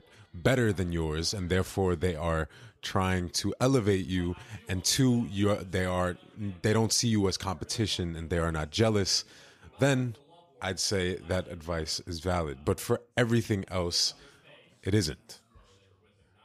better than yours and therefore they are trying to elevate you and two you they are they don't see you as competition and they are not jealous then i'd say that advice is valid but for everything else it isn't